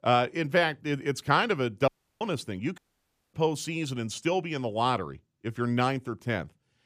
Uh, in fact, it, it's kind of a double bonus thing. You could postseason and still be in the lottery. If you're ninth or tenth,